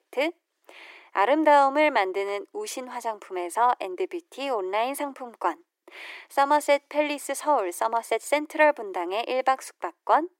아름다움을 만드는 우신 화장품에서 엔드뷰티 온라인 상품권. 서머셋 펠리스 서울 서머셋 센트럴 분당의 1박 숙박권,